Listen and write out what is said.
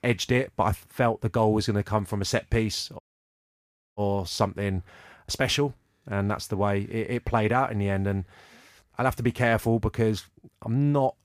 edged it, but I felt the goal was going to come from a set piece or something special, and that's the way it, it played out in the end. And I'll have to be careful because I'm not